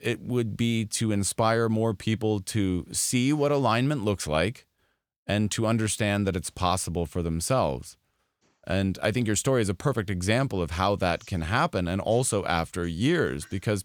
it would be to inspire more people to see what alignment looks like. And to understand that it's possible for themselves. And I think your story is a perfect example of how that can happen. And also after years, because